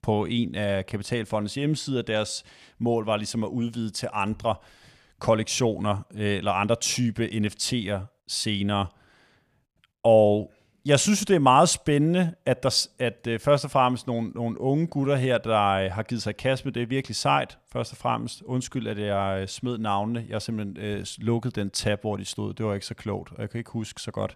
på en af kapitalfondens hjemmesider. Deres mål var ligesom at udvide til andre kollektioner eller andre type NFT'er senere. Og jeg synes, jo, det er meget spændende, at, der s- at uh, først og fremmest nogle, nogle unge gutter her, der har givet sig kaste med det, er virkelig sejt først og fremmest. Undskyld, at jeg smed navnene. Jeg simpelthen uh, lukket den tab, hvor de stod. Det var ikke så klogt, og jeg kan ikke huske så godt.